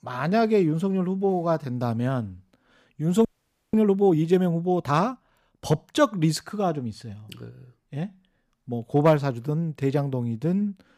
만약에 윤석열 후보가 된다면 윤석열 후보, 이재명 후보 다 법적 리스크가 좀 있어요. 네. 예? 뭐 고발 사주든 대장동이든